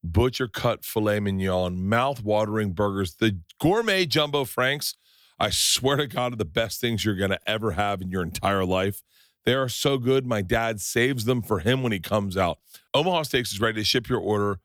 butcher cut filet mignon, mouth watering burgers, the gourmet Jumbo Franks. I swear to god, are the best things you're going to ever have in your entire life. They are so good, my dad saves them for him when he comes out. Omaha Steaks is ready to ship your order